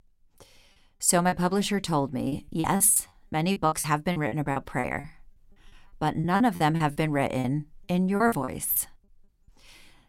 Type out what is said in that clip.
So my publisher told me, yes, many books have been written about prayer, but none of them have been written in your voice.